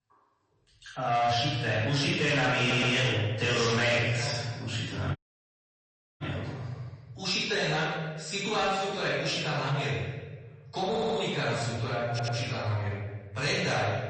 šité, ušité na mieru. -made. Ušité, ušité na mieru. Ušité na Situáciu, ktorá je ušitá na mieru. Komunikáciu, ktorá je ušitá na mieru. Predaj,